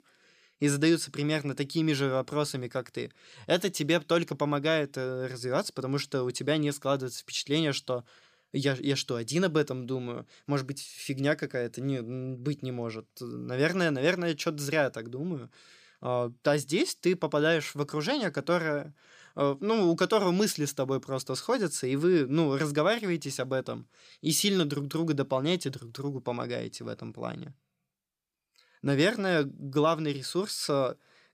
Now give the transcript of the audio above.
и задаются примерно такими же вопросами, как ты, это тебе только помогает э, развиваться, потому что у тебя не складывается впечатление, что я, я что, один об этом думаю? Может быть, фигня какая-то не, быть не может. Наверное, наверное, что-то зря я так думаю. А здесь ты попадаешь в окружение, которое. Ну, у которого мысли с тобой просто сходятся, и вы, ну, разговариваете об этом и сильно друг друга дополняете друг другу помогаете в этом плане. Наверное, главный ресурс,